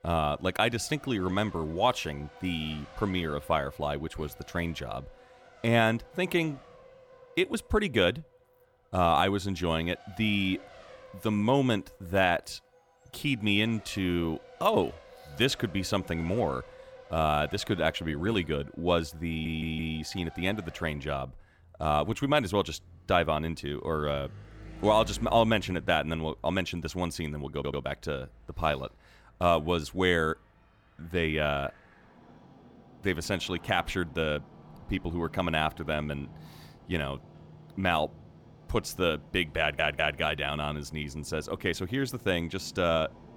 Uh, like I distinctly remember watching the premiere of Firefly, which was the Train Job, and thinking it was pretty good. Uh, I was enjoying it. The the moment that keyed me into, oh, this could be something more uh, this could actually be really good was the scene at the end of the train job, uh, which we might as well just dive on into or uh, well i'll just I'll mention it that and then we'll I'll mention this one scene then we'll go back to the pilot uh, was where they uh, they've essentially captured the people who were coming after them and you know mal. Puts the big bad guy down on his knees and says, Okay, so here's the thing. Just, uh,